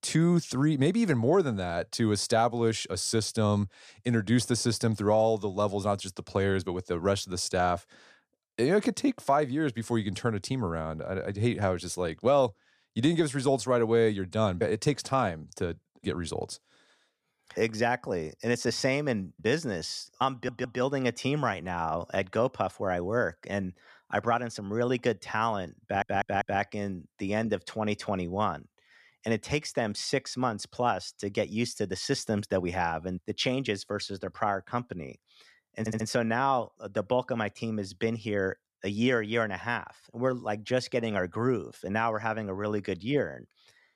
two, three, maybe even more than that to establish a system, introduce the system through all the levels, not just the players, but with the rest of the staff. It, you know, it could take five years before you can turn a team around. I I'd hate how it's just like, well, you didn't give us results right away, you're done. But it takes time to get results. Exactly. And it's the same in business. I'm building a team right now at GoPuff where I work. And I brought in some really good talent back in the end of 2021. And it takes them six months plus to get used to the systems that we have and the changes versus their prior company. And so now the bulk of my team has been here a year, year and a half. We're like just getting our groove. And now we're having a really good year.